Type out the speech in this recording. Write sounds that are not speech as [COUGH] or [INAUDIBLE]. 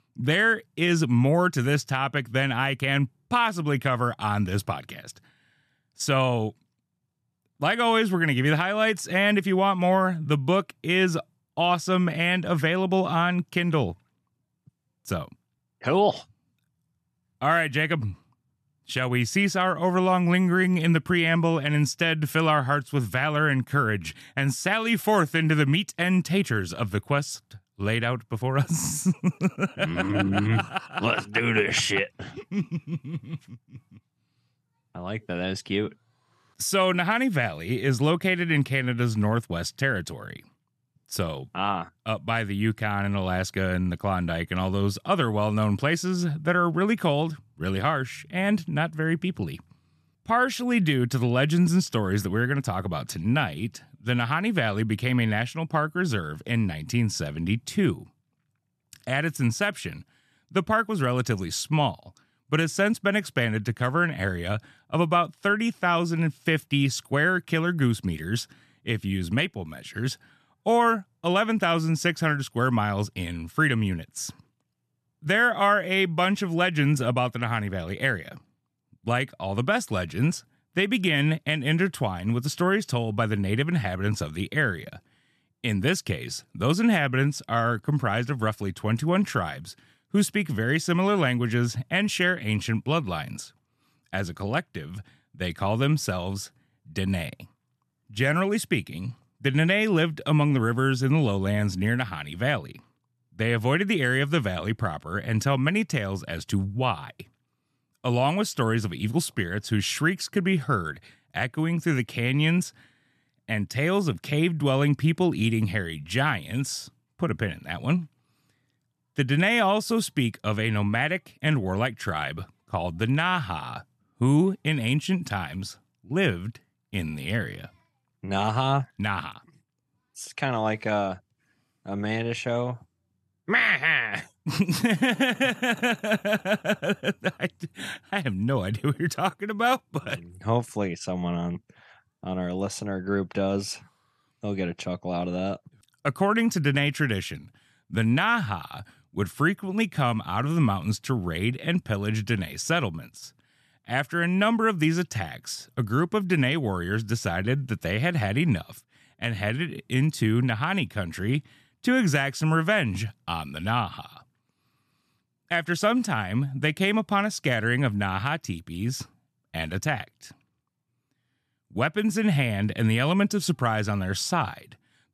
There is more to this topic than I can possibly cover on this podcast. So, like always, we're going to give you the highlights. And if you want more, the book is awesome and available on Kindle. So, cool. All right, Jacob. Shall we cease our overlong lingering in the preamble and instead fill our hearts with valor and courage and sally forth into the meat and taters of the quest laid out before us? [LAUGHS] mm-hmm. Let's do this shit. I like that. That is cute. So, Nahani Valley is located in Canada's Northwest Territory. So ah. up by the Yukon and Alaska and the Klondike and all those other well known places that are really cold, really harsh, and not very peoply. Partially due to the legends and stories that we're going to talk about tonight, the Nahani Valley became a national park reserve in 1972. At its inception, the park was relatively small, but has since been expanded to cover an area of about 30,050 square killer goose meters, if you use maple measures. Or eleven thousand six hundred square miles in freedom units. There are a bunch of legends about the Nahani Valley area. Like all the best legends, they begin and intertwine with the stories told by the native inhabitants of the area. In this case, those inhabitants are comprised of roughly twenty-one tribes who speak very similar languages and share ancient bloodlines. As a collective, they call themselves Diné. Generally speaking, the Dene lived among the rivers in the lowlands near Nahani Valley. They avoided the area of the valley proper and tell many tales as to why, along with stories of evil spirits whose shrieks could be heard echoing through the canyons and tales of cave dwelling people eating hairy giants. Put a pin in that one. The Dene also speak of a nomadic and warlike tribe called the Naha, who in ancient times lived in the area. Naha? Naha. It's kind of like a, a Amanda show. [LAUGHS] [LAUGHS] I, I have no idea what you're talking about, but. Hopefully, someone on, on our listener group does. They'll get a chuckle out of that. According to Dene tradition, the Naha would frequently come out of the mountains to raid and pillage Dene settlements. After a number of these attacks, a group of Dene warriors decided that they had had enough. And headed into Nahani country to exact some revenge on the Naha. After some time, they came upon a scattering of Naha tepees and attacked. Weapons in hand and the element of surprise on their side,